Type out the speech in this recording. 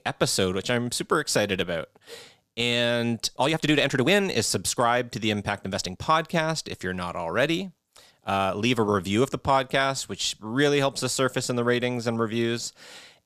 episode, which I'm super excited about. And all you have to do to enter to win is subscribe to the Impact Investing Podcast if you're not already. Uh, leave a review of the podcast, which really helps us surface in the ratings and reviews.